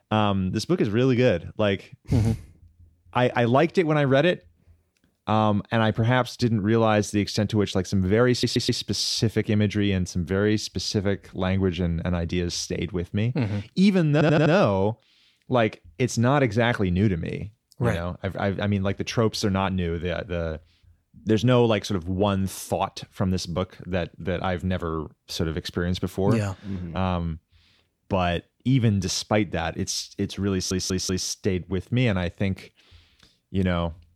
um, this book is really good. Like, mm-hmm. I I liked it when I read it, um, and I perhaps didn't realize the extent to which like some very specific imagery and some very specific language and and ideas stayed with me, mm-hmm. even though. Like it's not exactly new to me, right. you know. I've, I've, I mean, like the tropes are not new. The the there's no like sort of one thought from this book that that I've never sort of experienced before. Yeah. Mm-hmm. Um, but even despite that, it's it's really stayed with me, and I think, you know,